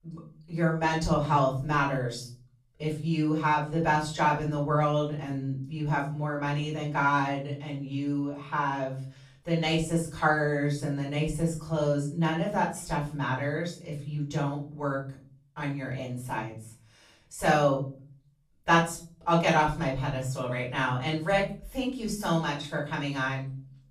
your mental health matters. If you have the best job in the world and you have more money than God and you have the nicest cars and the nicest clothes, none of that stuff matters if you don't work on your insides. So that's I'll get off my pedestal right now. And Rick, thank you so much for coming on